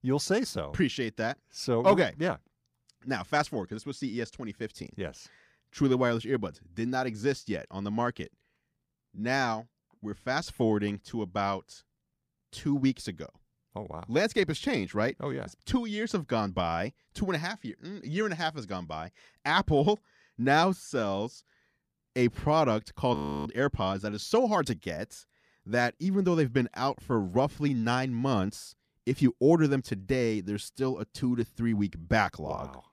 you'll say so. Appreciate that. So Okay. Yeah. Now, fast forward, because this was CES 2015. Yes. Truly wireless earbuds did not exist yet on the market. Now we're fast forwarding to about two weeks ago. Oh, wow. Landscape has changed, right? Oh, yes. Yeah. Two years have gone by. Two and a half years. A year and a half has gone by. Apple now sells a product called AirPods that is so hard to get that even though they've been out for roughly nine months, if you order them today, there's still a two to three week backlog. Wow.